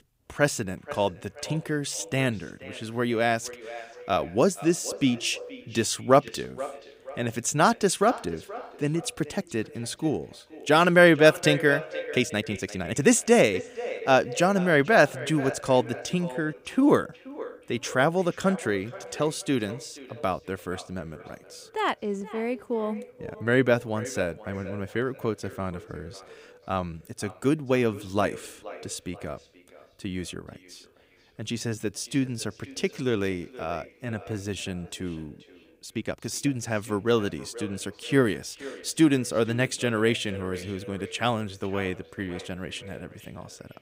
precedent called the Tinker Standard, which is where you ask, uh, was this speech disruptive? And if it's not disruptive, then it's protected in schools. John and Mary Beth Tinker, case 1969. And to this day, uh, John and Mary Beth do what's called the Tinker Tour. They travel the country to tell students about their First Amendment rights. That is very cool. Yeah. Mary Beth once said, one of my favorite quotes I found of hers um, it's a good way of life to speak up, to use your rights. And she says that students are particularly uh, in a position to. Speak up, because students have virility. Students are curious. Students are the next generation who is who is going to challenge the way the previous generation had everything all set